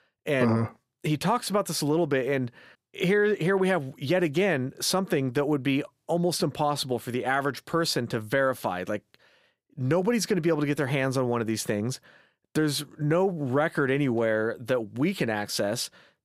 and uh-huh. he talks about this a little bit and here here we have yet again something that would be almost impossible for the average person to verify like Nobody's going to be able to get their hands on one of these things. There's no record anywhere that we can access